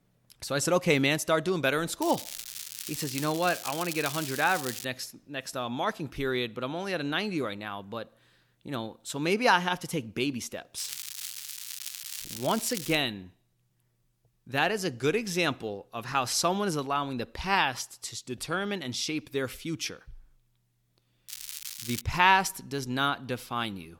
So I said, Okay, man, start doing better in school. He says, "You know what? I want to get a hundred average next next uh, marking period, but I'm only at a ninety right now. But you know, so maybe I have to take baby steps." Once again, that is a good example of how someone is allowing the past to determine and shape their future. The past does not define you,